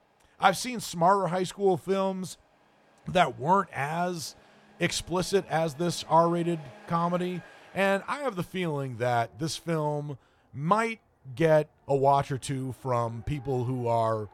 i've seen smarter high school films that weren't as explicit as this r-rated comedy and i have the feeling that this film might Get a watch or two from people who are